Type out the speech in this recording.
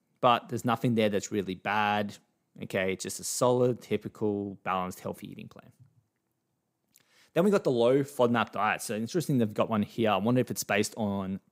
but there's nothing there that's really bad okay it's just a solid typical balanced healthy eating plan then we've got the low FODMAP diet. So interesting, they've got one here. I wonder if it's based on